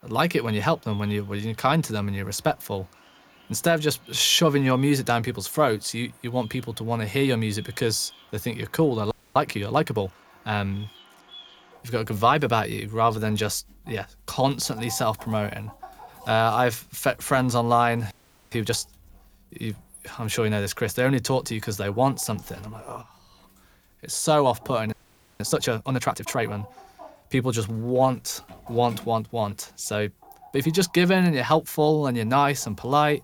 like it when you help them, when you when you're kind to them and you're respectful. Instead of just shoving your music down people's throats, you, you want people to want to hear your music because they think you're cool, they like you, you're likable. Um, you've got a good vibe about you, rather than just yeah, constantly self-promoting. Uh, I've friends online who just I'm sure you know this, Chris. They only talk to you because they want something. I'm like, oh. It's so off-putting. It's such an unattractive trait when people just want, want, want, want. So but if you just give in and you're helpful and you're nice and polite,